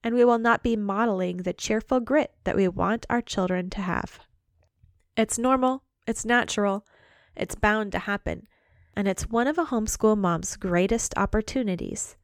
and we will not be modeling the cheerful grit that we want our children to have. It's normal, it's natural, it's bound to happen, and it's one of a homeschool mom's greatest opportunities